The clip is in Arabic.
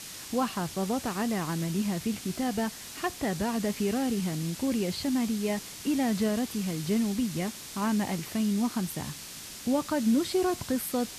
وحافظت على عملها في الكتابة حتى بعد فرارها من كوريا الشمالية إلى جارتها الجنوبية عام 2005 وقد نشرت قصة